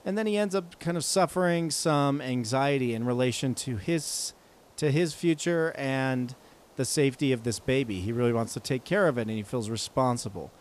And then he ends up kind of suffering some anxiety in relation to his to his future and the safety of this baby. He really wants to take care of it and he feels responsible.